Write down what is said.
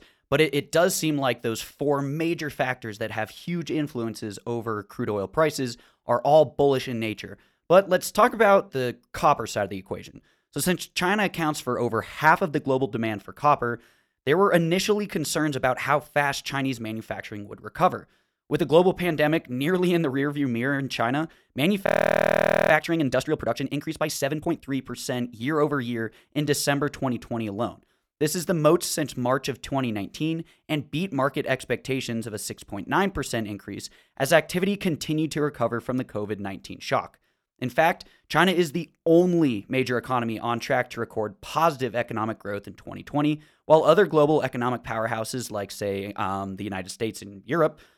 but it, it does seem like those four major factors that have huge influences over crude oil prices are all bullish in nature. But let's talk about the copper side of the equation. So, since China accounts for over half of the global demand for copper, there were initially concerns about how fast Chinese manufacturing would recover. With a global pandemic nearly in the rearview mirror in China, manufacturing and industrial production increased by 7.3% year over year in December 2020 alone. This is the most since March of 2019 and beat market expectations of a 6.9% increase as activity continued to recover from the COVID 19 shock. In fact, China is the only major economy on track to record positive economic growth in 2020, while other global economic powerhouses, like, say, um, the United States and Europe,